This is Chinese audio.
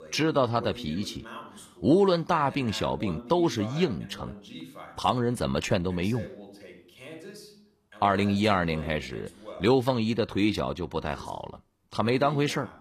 ，知道她的脾气，无论大病小病都是硬撑，旁人怎么劝都没用。二零一二年开始，刘凤仪的腿脚就不太好了，他没当回事儿